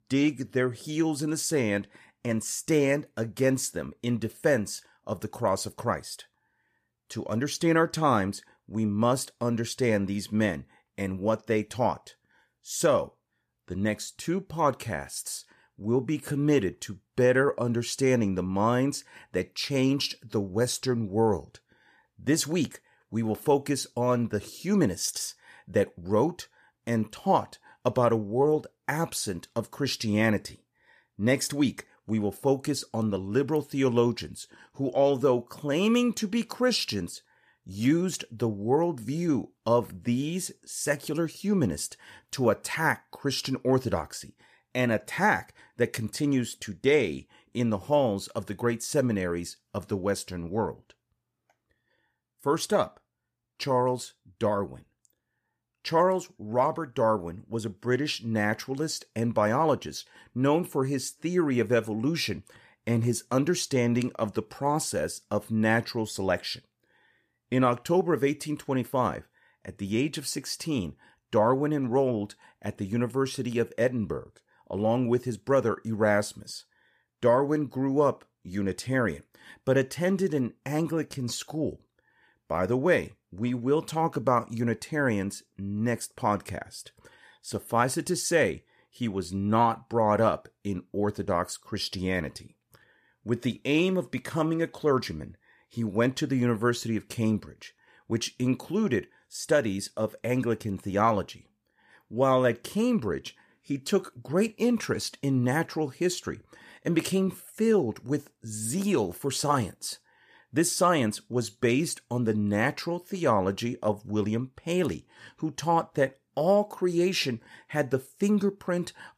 dig their heels in the sand and stand against them in defense of the cross of Christ. To understand our times, we must understand these men and what they taught. So the next two podcasts will be committed to better understanding the minds that changed the Western world. This week, we will focus on the humanists that wrote and taught about a world absent of Christianity. Next week, we will focus on the liberal theologians who, although claiming to be Christians, used the worldview of these secular humanists to attack Christian orthodoxy, an attack that continues today in the halls of the great seminaries of the Western world. First up, Charles Darwin. Charles Robert Darwin was a British naturalist and biologist known for his theory of evolution and his understanding of the process of natural selection. In October of 1825, at the age of 16, Darwin enrolled at the University of Edinburgh along with his brother Erasmus. Darwin grew up Unitarian, but attended an Anglican school. By the way, we will talk about Unitarians next podcast. Suffice it to say, he was not brought up in Orthodox Christianity. With the aim of becoming a clergyman, he went to the University of Cambridge, which included studies of Anglican theology. While at Cambridge, he took great interest in natural history and became filled with zeal for science. This science was based on the natural theology of William Paley, who taught that all creation had the fingerprint